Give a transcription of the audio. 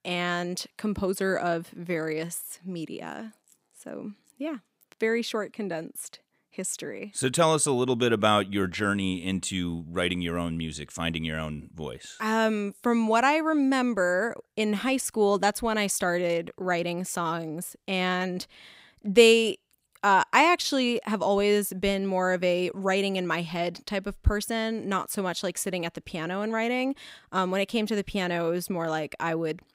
and composer of various media. So, yeah, very short, condensed history. So, tell us a little bit about your journey into writing your own music, finding your own voice. Um, from what I remember in high school, that's when I started writing songs. And they. Uh, I actually have always been more of a writing in my head type of person, not so much like sitting at the piano and writing. Um, when it came to the piano, it was more like I would